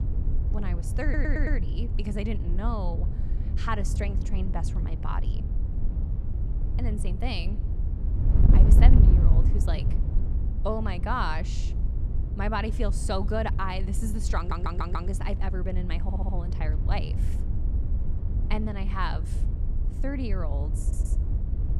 when i was 30 because i didn't know how to strength train best for my body and then same thing i have a 70 year old who's like Oh my gosh, my body feels so good. I this is the strongest I've ever been in my whole entire life. And then I have thirty year olds